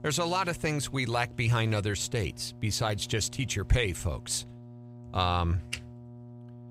a lot of things we lack behind other states besides just teacher pay folks um,